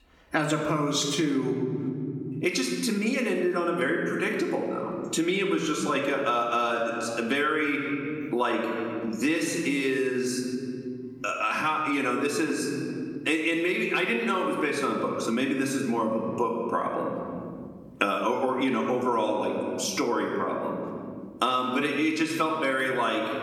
as opposed to it just to me it ended on a very predictable note to me it was just like a a, a very like this is how you know this is and maybe I didn't know it was based on a book so maybe this is more of a book problem uh or, or you know overall like story problem um but it, it just felt very like